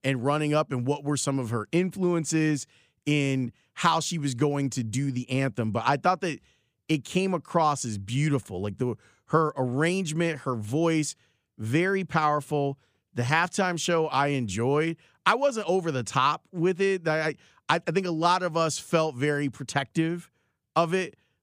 and running up and what were some of her influences. In how she was going to do the anthem, but I thought that it came across as beautiful. Like the her arrangement, her voice, very powerful. The halftime show, I enjoyed. I wasn't over the top with it. I, I, I think a lot of us felt very protective of it.